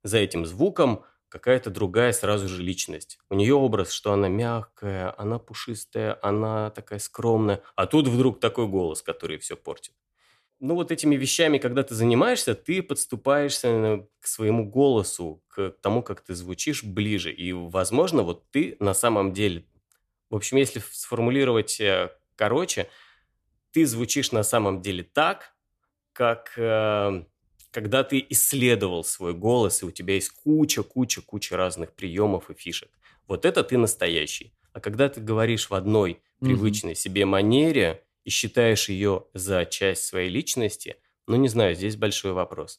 за этим звуком какая-то другая сразу же личность. У нее образ, что она мягкая, она пушистая, она такая скромная. А тут вдруг такой голос, который все портит. Ну, вот этими вещами, когда ты занимаешься, ты подступаешься к своему голосу, к тому, как ты звучишь ближе. И, возможно, вот ты на самом деле, в общем, если сформулировать короче, ты звучишь на самом деле так, как когда ты исследовал свой голос, и у тебя есть куча, куча, куча разных приемов и фишек. Вот это ты настоящий. А когда ты говоришь в одной привычной mm-hmm. себе манере и считаешь ее за часть своей личности, ну, не знаю, здесь большой вопрос.